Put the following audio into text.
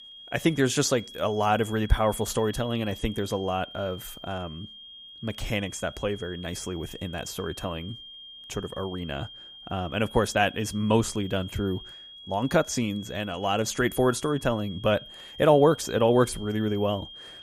I think there's just like a lot of really powerful storytelling, and I think there's a lot of um, mechanics that play very nicely within that storytelling sort of arena. Um, and of course, that is mostly done through. Long cutscenes and a lot of straightforward storytelling, but it all works. It all works really, really well.